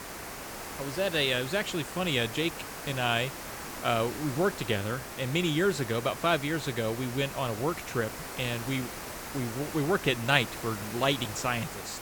i was at a uh, it was actually funny uh, jake and i uh, we worked together and many years ago about five years ago we went on a work trip and we we, w- we work at night. We're lighting